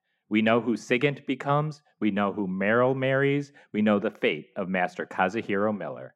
We know who Sigint becomes. We know who Merrill marries. We know the fate of Master Kazahiro Miller.